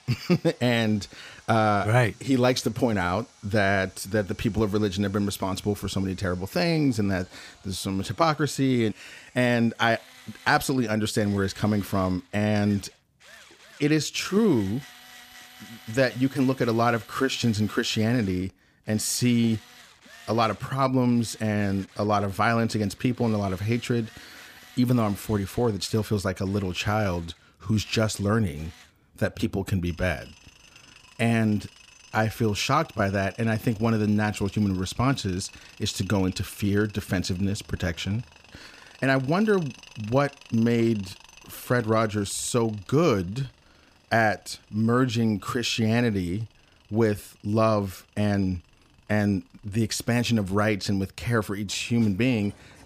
and uh, right. he likes to point out that that the people of religion have been responsible for so many terrible things and that there's so much hypocrisy and and i absolutely understand where he's coming from and it is true that you can look at a lot of christians and christianity and see a lot of problems and a lot of violence against people and a lot of hatred even though i'm 44 that still feels like a little child who's just learning that people can be bad. And I feel shocked by that and I think one of the natural human responses is to go into fear, defensiveness, protection. And I wonder what made Fred Rogers so good at merging Christianity with love and and the expansion of rights and with care for each human being